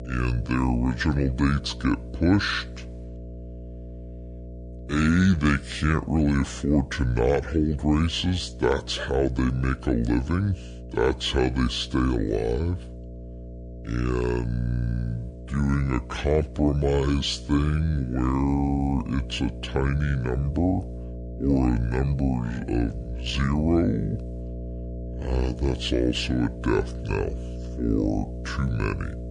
and their original dates get pushed. A, they can't really afford to not hold races. That's how they make a living, that's how they stay alive. And doing a compromise thing where it's a tiny number or a number of zero, uh, that's also a death knell for too many.